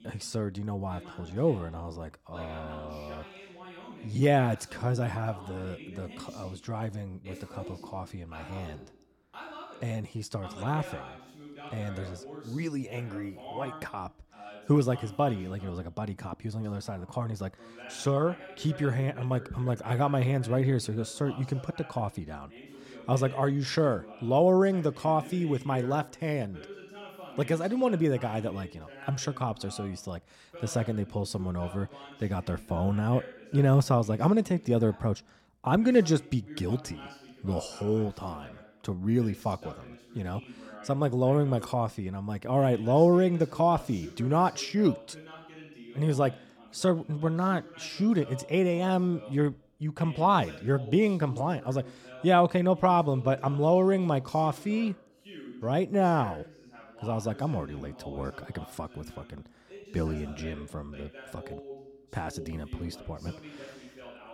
hey sir, do you know why I've pulled you over? And I was like, uh, yeah, it's cause I have the, the, I was driving with the cup of coffee in my hand. And he starts laughing, and there's this really angry white cop who was like his buddy, like it was like a buddy cop. He was on the other side of the car, and he's like, "Sir, keep your hand." I'm like, "I'm like, I got my hands right here." So he goes, "Sir, you can put the coffee down." I was like, "Are you sure?" Lowering the coffee with my left hand, like because I didn't want to be the guy that like you know I'm sure cops are so used to like the second they pull someone over they got their phone out you know so I was like I'm gonna take the other approach I'm gonna just be guilty the whole time to really fuck with him you know so i'm like lowering my coffee and i'm like all right lowering the coffee do not shoot and he was like sir we're not shooting it's 8 a.m you're you complied you're being compliant i was like yeah okay no problem but i'm lowering my coffee right now because i was like i'm already late to work i can fuck with fucking billy and jim from the fucking pasadena police department